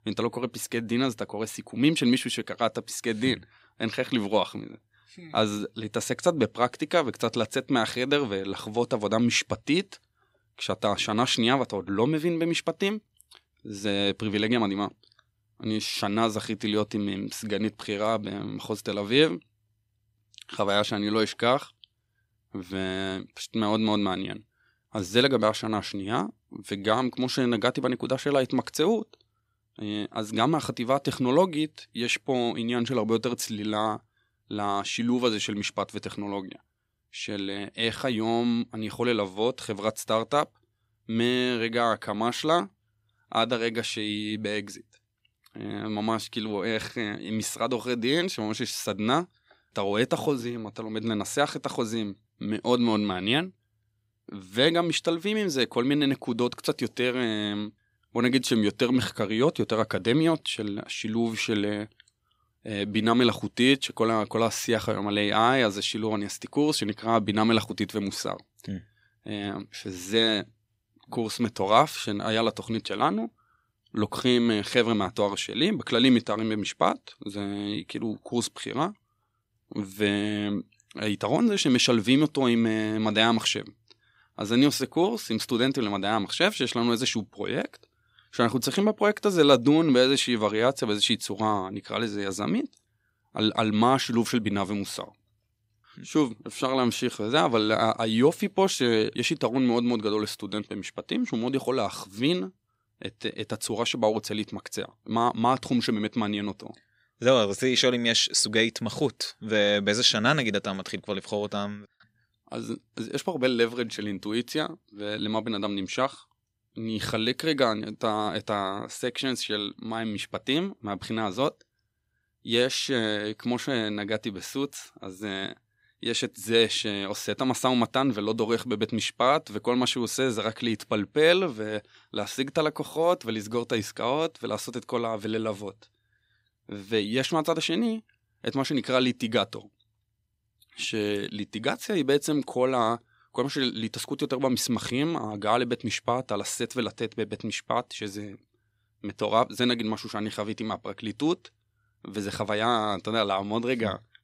אם אתה לא קורא פסקי דין אז אתה קורא סיכומים של מישהו שקרא את הפסקי דין. אין לך איך לברוח מזה. אז, אז להתעסק קצת בפרקטיקה וקצת לצאת מהחדר ולחוות עבודה משפטית, כשאתה שנה שנייה ואתה עוד לא מבין במשפטים, זה פריבילגיה מדהימה. אני שנה זכיתי להיות עם סגנית בכירה במחוז תל אביב, חוויה שאני לא אשכח, ופשוט מאוד מאוד מעניין. אז זה לגבי השנה השנייה, וגם כמו שנגעתי בנקודה של ההתמקצעות, אז גם מהחטיבה הטכנולוגית יש פה עניין של הרבה יותר צלילה. לשילוב הזה של משפט וטכנולוגיה, של איך היום אני יכול ללוות חברת סטארט-אפ מרגע ההקמה שלה עד הרגע שהיא באקזיט. ממש כאילו איך עם משרד עורכי דין שממש יש סדנה, אתה רואה את החוזים, אתה לומד לנסח את החוזים, מאוד מאוד מעניין, וגם משתלבים עם זה כל מיני נקודות קצת יותר, בוא נגיד שהן יותר מחקריות, יותר אקדמיות של שילוב של... בינה מלאכותית, שכל השיח היום על AI, אז זה שילור, אני עשתי קורס, שנקרא בינה מלאכותית ומוסר. Okay. שזה קורס מטורף שהיה לתוכנית שלנו, לוקחים חבר'ה מהתואר שלי, בכללים מתארים במשפט, זה כאילו קורס בחירה, והיתרון זה שמשלבים אותו עם מדעי המחשב. אז אני עושה קורס עם סטודנטים למדעי המחשב, שיש לנו איזשהו פרויקט. שאנחנו צריכים בפרויקט הזה לדון באיזושהי וריאציה, באיזושהי צורה, נקרא לזה יזמית, על מה השילוב של בינה ומוסר. שוב, אפשר להמשיך לזה, אבל היופי פה שיש יתרון מאוד מאוד גדול לסטודנט במשפטים, שהוא מאוד יכול להכווין את הצורה שבה הוא רוצה להתמקצע. מה התחום שבאמת מעניין אותו? זהו, אז רציתי לשאול אם יש סוגי התמחות, ובאיזה שנה נגיד אתה מתחיל כבר לבחור אותם. אז יש פה הרבה leverage של אינטואיציה, ולמה בן אדם נמשך. אני אחלק רגע את הסקשנס ה- של מהם מה משפטים, מהבחינה הזאת. יש, כמו שנגעתי בסוץ, אז יש את זה שעושה את המסע ומתן ולא דורך בבית משפט, וכל מה שהוא עושה זה רק להתפלפל ולהשיג את הלקוחות ולסגור את העסקאות ולעשות את כל ה... וללוות. ויש מהצד השני את מה שנקרא ליטיגטור. שליטיגציה היא בעצם כל ה... כל מה של התעסקות יותר במסמכים, ההגעה לבית משפט, על לשאת ולתת בבית משפט, שזה מטורף, זה נגיד משהו שאני חוויתי מהפרקליטות, וזה חוויה, אתה יודע, לעמוד רגע